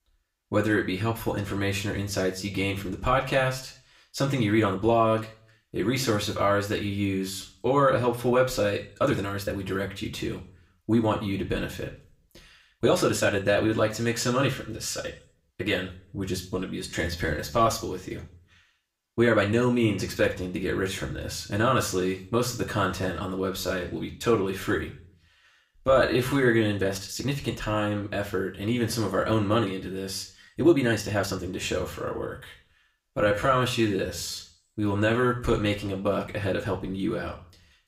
whether it be helpful information or insights you gain from the podcast, something you read on the blog. A resource of ours that you use, or a helpful website other than ours that we direct you to. We want you to benefit. We also decided that we would like to make some money from this site. Again, we just want to be as transparent as possible with you. We are by no means expecting to get rich from this, and honestly, most of the content on the website will be totally free. But if we are going to invest significant time, effort, and even some of our own money into this, it would be nice to have something to show for our work. But I promise you this. We will never put making a buck ahead of helping you out.